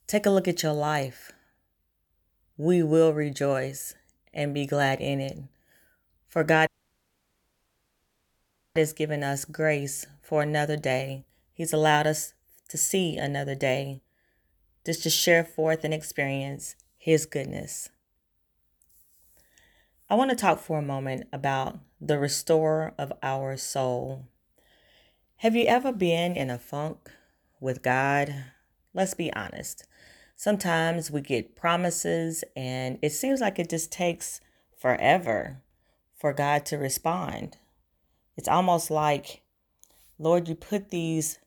Take a look at your life. We will rejoice and be glad in it. For God has given us grace for another day. He's allowed us to see another day, just to share forth and experience His goodness. I want to talk for a moment about the restorer of our soul. Have you ever been in a funk with God? Let's be honest. Sometimes we get promises, and it seems like it just takes forever for God to respond. It's almost like, Lord, you put these